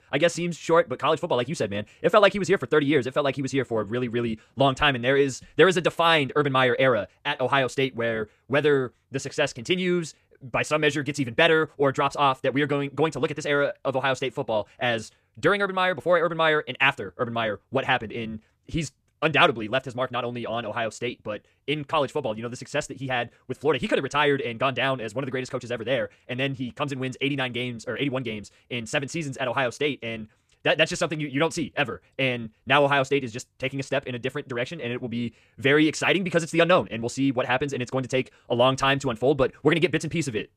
I guess seems short, but college football, like you said, man, it felt like he was here for 30 years. It felt like he was here for a really really long time. And there is there is a defined Urban Meyer era at Ohio State where whether the success continues by some measure gets even better or drops off that we are going going to look at this era of Ohio State football as during Urban Meyer, before Urban Meyer and after Urban Meyer, what happened in he's undoubtedly left his mark not only on Ohio State but in college football, you know the success that he had with Florida. He could have retired and gone down as one of the greatest coaches ever there and then he comes and wins 89 games or 81 games in 7 seasons at Ohio State and that that's just something you you don't see ever and now Ohio State is just taking a step in a different direction and it will be very exciting because it's the unknown and we'll see what happens and it's going to take a long time to unfold but we're going to get bits and pieces of it